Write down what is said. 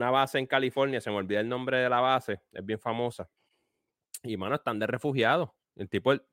base en California se me olvida el nombre de la base es bien famosa y mano están de refugiados el tipo, el